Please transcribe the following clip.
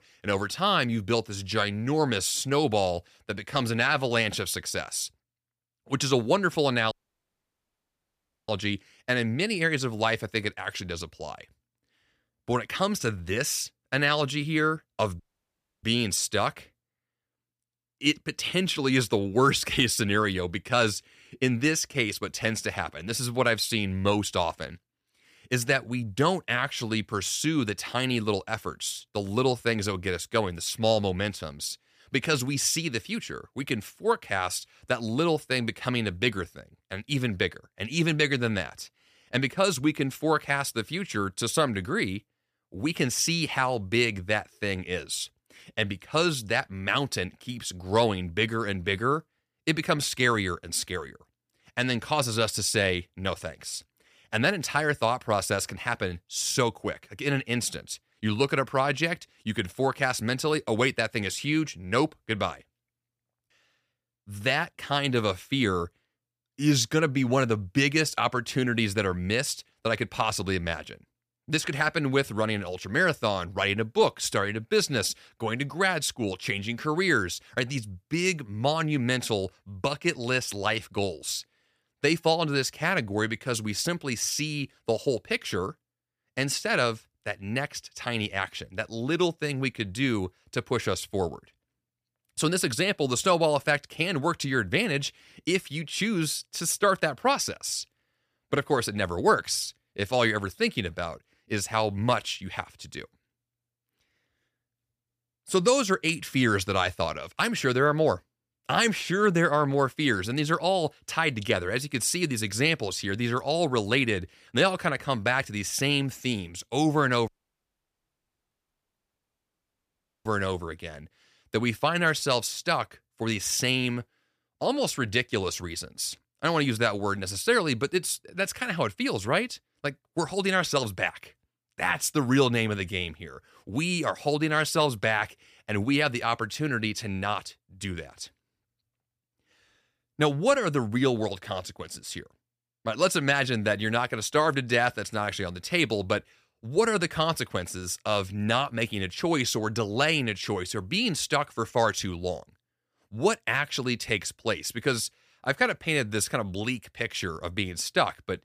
and over time you've built this ginormous snowball that becomes an avalanche of success. Which is a wonderful analogy and in many areas of life I think it actually does apply. But when it comes to this analogy here of being stuck it potentially is the worst case scenario because, in this case, what tends to happen, this is what I've seen most often, is that we don't actually pursue the tiny little efforts, the little things that will get us going, the small momentums, because we see the future. We can forecast that little thing becoming a bigger thing and even bigger and even bigger than that. And because we can forecast the future to some degree, we can see how big that thing is. And because that mountain keeps growing bigger and bigger, it becomes scarier and scarier, and then causes us to say, no thanks. And that entire thought process can happen so quick, like in an instant. You look at a project, you can forecast mentally, oh, wait, that thing is huge. Nope, goodbye. That kind of a fear is going to be one of the biggest opportunities that are missed that I could possibly imagine this could happen with running an ultra marathon, writing a book, starting a business, going to grad school, changing careers, right, these big, monumental, bucket list life goals. they fall into this category because we simply see the whole picture instead of that next tiny action, that little thing we could do to push us forward. so in this example, the snowball effect can work to your advantage if you choose to start that process. but of course, it never works if all you're ever thinking about is how much you have to do so those are eight fears that i thought of i'm sure there are more i'm sure there are more fears and these are all tied together as you can see these examples here these are all related and they all kind of come back to these same themes over and over and over again that we find ourselves stuck for these same almost ridiculous reasons i don't want to use that word necessarily but it's that's kind of how it feels right like we're holding ourselves back that's the real name of the game here. We are holding ourselves back and we have the opportunity to not do that. Now, what are the real-world consequences here? All right, let's imagine that you're not going to starve to death. That's not actually on the table, but what are the consequences of not making a choice or delaying a choice or being stuck for far too long? What actually takes place? Because I've kind of painted this kind of bleak picture of being stuck, but